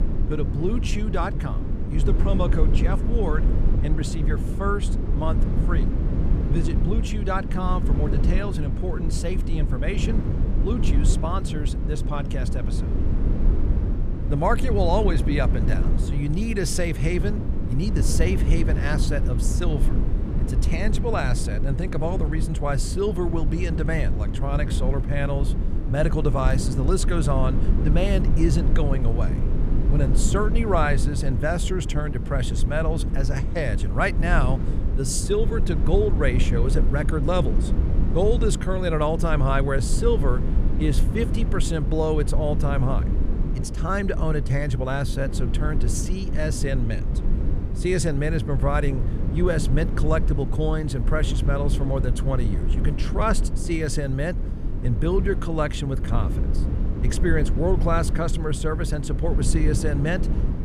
Go to bluechew.com, use the promo code Jeff Ward, and receive your first month free. Visit bluechew.com for more details and important safety information. Bluechew sponsors this podcast episode. The market will always be up and down, so you need a safe haven. You need the safe haven asset of silver. It's a tangible asset, and think of all the reasons why silver will be in demand electronics, solar panels, medical devices, the list goes on. Demand isn't going away. When uncertainty rises, investors turn to precious metals as a hedge. And right now, the silver to gold ratio is at record levels. Gold is currently at an all time high, whereas silver is 50% below its all time high. It's time to own a tangible asset, so turn to CSN Mint. CSN Mint has been providing U.S. mint collectible coins and precious metals for more than 20 years. You can trust CSN Mint and build your collection with confidence. Experience world class customer service and support with CSN Mint.